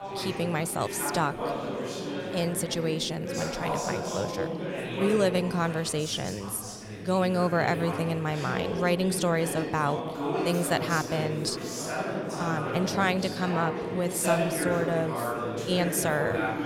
keeping myself stuck in situations when trying to find closure reliving conversations going over everything in my mind writing stories about things that happened um, and trying to come up with some sort of answer